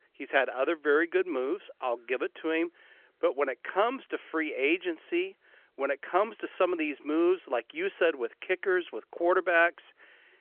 He's had other very good moves. I'll give it to him. But when it comes to free agency. When it comes to some of these moves, like you said, with kickers, with quarterbacks,